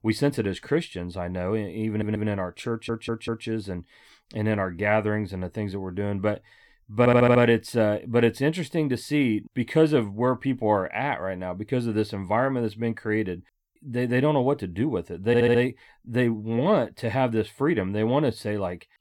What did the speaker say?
We sense it as Christians. I know even in our churches and and in our gatherings and the things that we're doing, but but it's uh but it's interesting to see because of where people are at right now because of this environment that's been created they, they don't know what to do with it they they want to have this freedom they want to say like